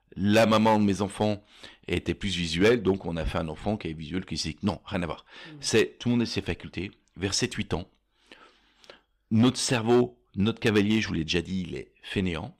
La maman de mes enfants était plus visuelle. Donc, on a fait un enfant qui est visuel qui kinesthésique. Non, rien à voir. Mmh. C'est, tout le monde a ses facultés. Vers 7 huit ans. Notre cerveau, notre cavalier, je vous l'ai déjà dit, il est fainéant.